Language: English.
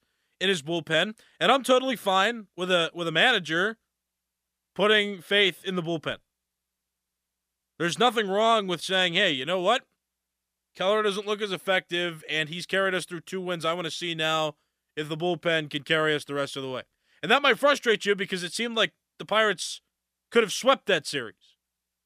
In his bullpen, and I'm totally fine with a with a manager putting faith in the bullpen. There's nothing wrong with saying, "Hey, you know what? Keller doesn't look as effective, and he's carried us through two wins. I want to see now if the bullpen can carry us the rest of the way." And that might frustrate you because it seemed like the Pirates could have swept that series